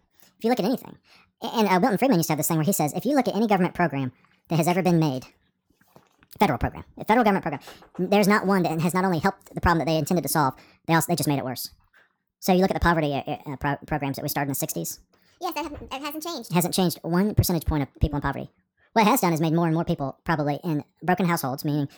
If you look at anything, and uh, Milton Friedman used to have this thing where he says, "If you look at any government program that has ever been made, federal program." Federal government program. There's not one that has not only helped the problem that they intended to solve; they also they just made it worse. So you look at the poverty uh, pro- programs that we started in the '60s. Yes, that have, it hasn't changed. Hasn't changed one percentage point of people mm-hmm. in poverty. What it has done is made more and more people probably in broken households, meaning